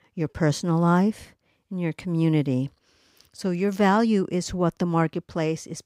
your personal life, in your community. So, your value is what the marketplace is